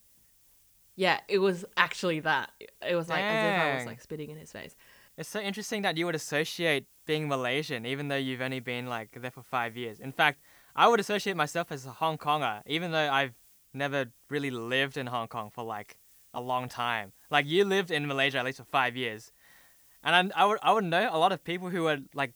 Yeah, it was actually that It was Dang. like as if I was like spitting in his face It's so interesting that you would associate being Malaysian Even though you've only been like there for five years In fact, I would associate myself as a Hong Konger Even though I've never really lived in Hong Kong for like a long time Like you lived in Malaysia at least for five years And I would, I would know a lot of people who were like